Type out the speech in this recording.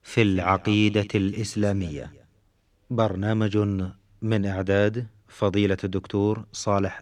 في العقيدة الإسلامية. برنامج من إعداد فضيلة الدكتور صالح